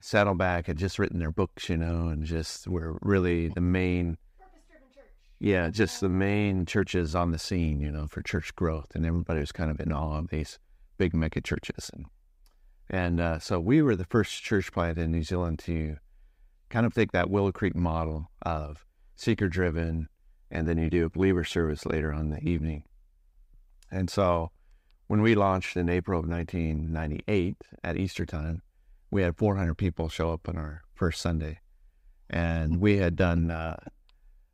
Saddleback had just written their books, you know, and just were really the main. Yeah, just the main churches on the scene, you know, for church growth, and everybody was kind of in awe of these big mega churches, and and uh, so we were the first church plant in New Zealand to kind of take that Willow Creek model of seeker driven, and then you do a believer service later on the evening, and so when we launched in April of 1998 at Easter time, we had 400 people show up on our first Sunday, and we had done. Uh,